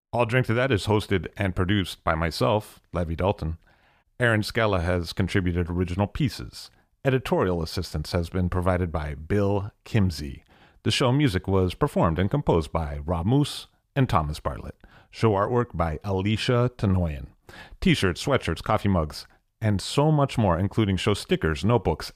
All Drink to That is hosted and produced by myself, Levi Dalton. Aaron Scala has contributed original pieces. Editorial assistance has been provided by Bill Kimsey. The show music was performed and composed by Rob Moose and Thomas Bartlett. Show artwork by Alicia Tenoyan. T-shirts, sweatshirts, coffee mugs, and so much more, including show stickers, notebooks,